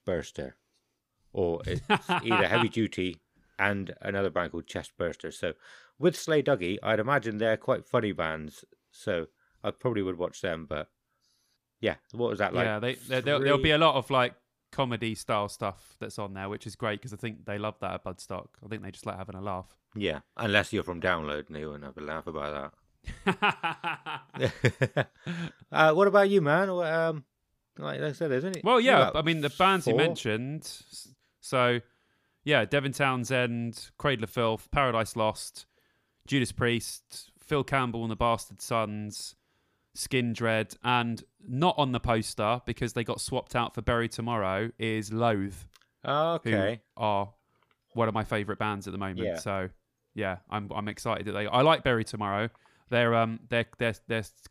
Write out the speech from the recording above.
Burster, or it's either Heavy Duty and another band called Chest Burster. So, with Slay Dougie, I'd imagine they're quite funny bands, so I probably would watch them, but yeah, what was that like? Yeah, they'll three... there'll, there'll be a lot of like. Comedy style stuff that's on there, which is great because I think they love that at Budstock. I think they just like having a laugh. Yeah, unless you're from Download, new and have a laugh about that. uh What about you, man? um Like I said, isn't it? Well, yeah. I mean, the bands four? you mentioned. So, yeah, Devon Townsend, Cradle of Filth, Paradise Lost, Judas Priest, Phil Campbell, and the Bastard Sons skin dread and not on the poster because they got swapped out for berry tomorrow is loathe okay who are one of my favorite bands at the moment yeah. so yeah i'm I'm excited that they i like berry tomorrow they're um they're, they're they're